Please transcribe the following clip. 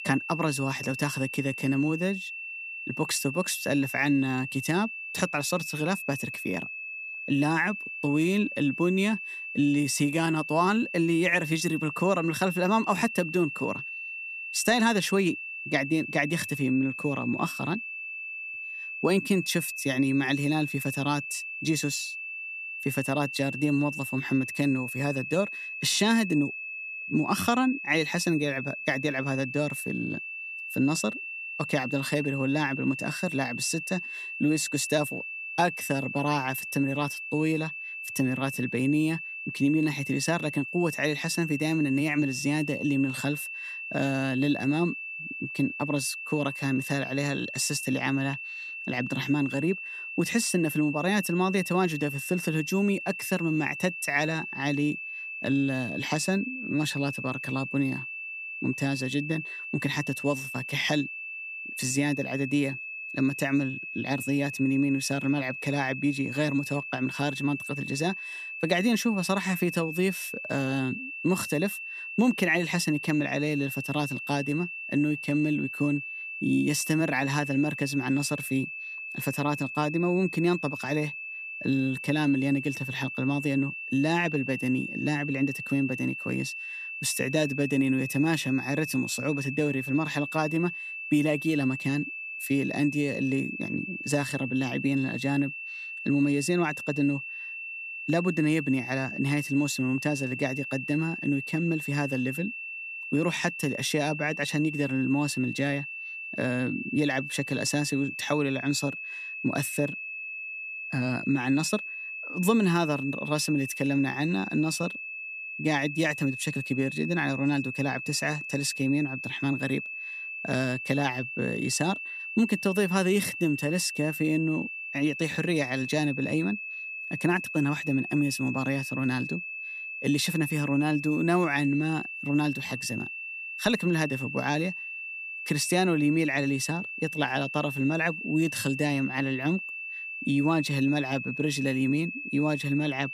كان ابرز واحد لو تاخذه كذا كنموذج البوكس تو بوكس تالف عنه كتاب تحط على صوره غلاف باتريك فييرا اللاعب الطويل البنيه اللي سيقانها طوال اللي يعرف يجري بالكوره من الخلف للامام او حتى بدون كرة ستايل هذا شوي قاعد يختفي من الكوره مؤخرا وان كنت شفت يعني مع الهلال في فترات جيسوس في فترات جاردين موظف ومحمد كنو في هذا الدور الشاهد انه مؤخرا علي الحسن قاعد يلعب, قاعد يلعب هذا الدور في النصر اوكي عبد الخيبر هو اللاعب المتاخر لاعب السته لويس كوستافو أكثر براعة في التمريرات الطويلة في التمريرات البينية يمكن يميل ناحية اليسار لكن قوة علي الحسن في دائما أنه يعمل الزيادة اللي من الخلف للأمام يمكن أبرز كورة كان مثال عليها الأسست اللي عمله العبد الرحمن غريب وتحس أنه في المباريات الماضية تواجده في الثلث الهجومي أكثر مما اعتدت على علي الحسن ما شاء الله تبارك الله بنية ممتازة جدا ممكن حتى توظفه كحل في الزيادة العددية لما تعمل العرضيات من يمين ويسار الملعب كلاعب يجي غير متوقع من خارج منطقة الجزاء فقاعدين نشوفه صراحة في توظيف مختلف ممكن علي الحسن يكمل عليه للفترات القادمة أنه يكمل ويكون يستمر على هذا المركز مع النصر في الفترات القادمة وممكن ينطبق عليه الكلام اللي أنا قلته في الحلقة الماضية أنه اللاعب البدني اللاعب اللي عنده تكوين بدني كويس واستعداد بدني أنه يتماشى مع رتم وصعوبة الدوري في المرحلة القادمة بيلاقي له مكان في الانديه اللي يعني زاخره باللاعبين الاجانب المميزين واعتقد انه لابد انه يبني على نهايه الموسم الممتازه اللي قاعد يقدمها انه يكمل في هذا الليفل ويروح حتى لاشياء ابعد عشان يقدر المواسم الجايه يلعب بشكل اساسي ويتحول الى عنصر مؤثر مع النصر ضمن هذا الرسم اللي تكلمنا عنه النصر قاعد يعتمد بشكل كبير جدا على رونالدو كلاعب تسعه تلسك يمين وعبد الرحمن غريب كلاعب يسار ممكن التوظيف هذا يخدم تلسكا في انه يعطي حريه على الجانب الايمن لكن اعتقد انها واحده من اميز مباريات رونالدو اللي شفنا فيها رونالدو نوعا ما رونالدو حق زمان خليك من الهدف ابو عاليه كريستيانو اللي على اليسار يطلع على طرف الملعب ويدخل دايم على العمق يواجه الملعب برجله اليمين يواجه الملعب